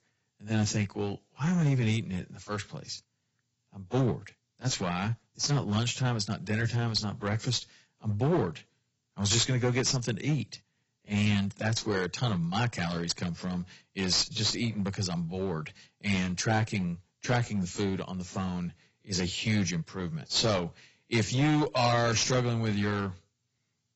And then I think, well, why am I even eating it in the first place? I'm bored. That's why it's not lunchtime, it's not dinner time, it's not breakfast. I'm bored. I was just gonna go get something to eat. And that's where a ton of my calories come from is just eating because I'm bored. And tracking, tracking the food on the phone is a huge improvement. So if you are struggling with your